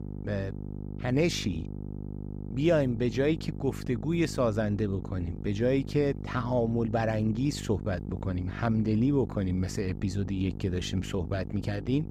هنشی بیایم به جایی که گفتگوی سازنده بکنیم به جایی که تعامل برانگیز صحبت بکنیم همدلی بکنیم مثل اپیزود یک که داشتیم صحبت میکردیم